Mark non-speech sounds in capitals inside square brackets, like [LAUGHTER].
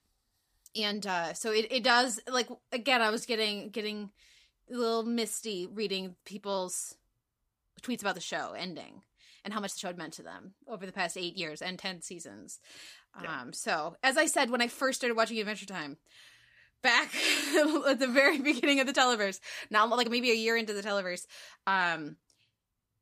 and uh so it, it does like again i was getting getting a little misty reading people's tweets about the show ending and how much the show had meant to them over the past eight years and 10 seasons yeah. um, so as i said when i first started watching adventure time back [LAUGHS] at the very beginning of the televerse now like maybe a year into the televerse um